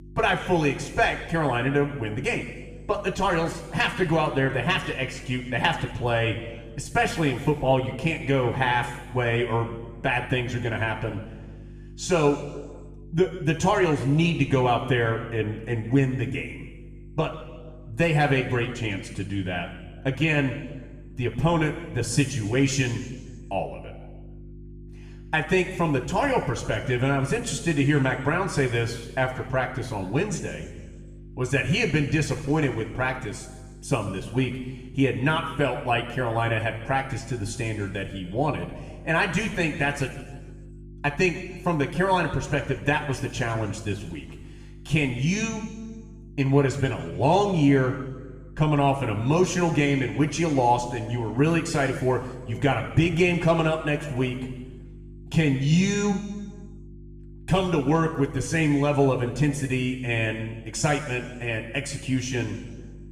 But I fully expect Carolina to win the game. But the Heels have to go out there. They have to execute. They have to play. Especially in football, you can't go halfway or Bad things are gonna happen. So the the Tariels need to go out there and, and win the game, but they have a great chance to do that. Again, the opponent, the situation, all of it. I think from the Tariel perspective, and I was interested to hear Mac Brown say this after practice on Wednesday, was that he had been disappointed with practice. Some this week. He had not felt like Carolina had practiced to the standard that he wanted. And I do think that's a, I think from the Carolina perspective, that was the challenge this week. Can you, in what has been a long year, coming off an emotional game in which you lost and you were really excited for, you've got a big game coming up next week, can you come to work with the same level of intensity and excitement and execution?